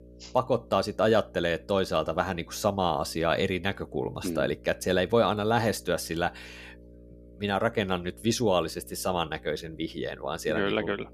pakottaa sit ajattelee toisaalta vähän niinku samaa asiaa eri näkökulmasta. Hmm. Eli siellä ei voi aina lähestyä sillä minä rakennan nyt visuaalisesti samannäköisen vihjeen, vaan siellä kyllä, niinku kyllä.